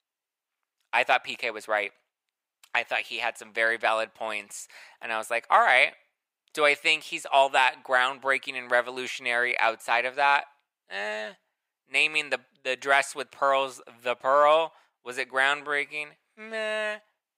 I thought PK was right. I thought he had some very valid points. And I was like, all right, do I think he's all that groundbreaking and revolutionary outside of that? Eh. Naming the, the dress with pearls the pearl was it groundbreaking? Nah.